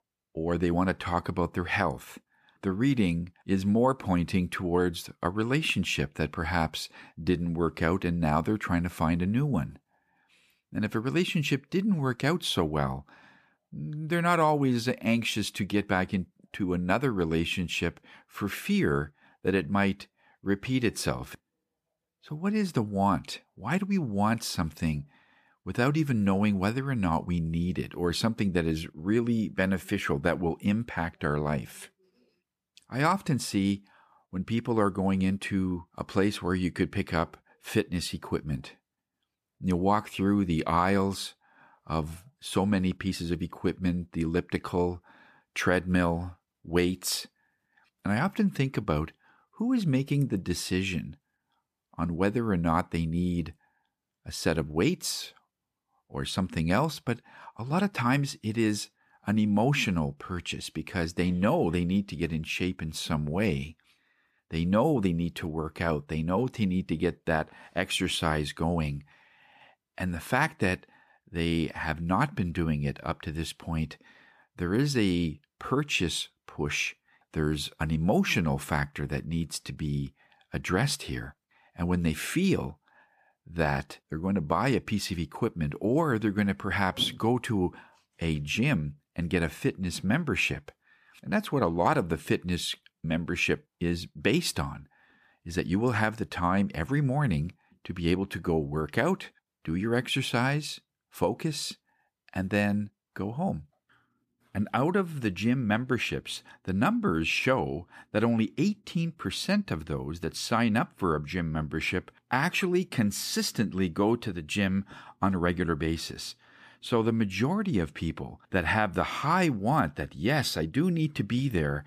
or they want to talk about their health. The reading is more pointing towards a relationship that perhaps didn't work out and now they're trying to find a new one. And if a relationship didn't work out so well, they're not always anxious to get back into another relationship for fear that it might Repeat itself. So, what is the want? Why do we want something without even knowing whether or not we need it or something that is really beneficial that will impact our life? I often see when people are going into a place where you could pick up fitness equipment, you'll walk through the aisles of so many pieces of equipment, the elliptical, treadmill, weights, and I often think about who is making the decision on whether or not they need a set of weights or something else? But a lot of times it is an emotional purchase because they know they need to get in shape in some way. They know they need to work out. They know they need to get that exercise going. And the fact that they have not been doing it up to this point, there is a purchase push. There's an emotional factor that needs to be addressed here. And when they feel that they're going to buy a piece of equipment or they're going to perhaps go to a gym and get a fitness membership. And that's what a lot of the fitness membership is based on is that you will have the time every morning to be able to go work out, do your exercise, focus, and then go home. And out of the gym memberships, the numbers show that only 18% of those that sign up for a gym membership actually consistently go to the gym on a regular basis. So the majority of people that have the high want that, yes, I do need to be there,